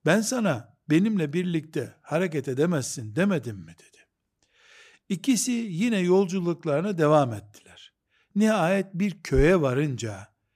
"Ben sana benimle birlikte hareket edemezsin demedim mi dedi. İkisi yine yolculuklarına devam ettiler. Nihayet bir köye varınca,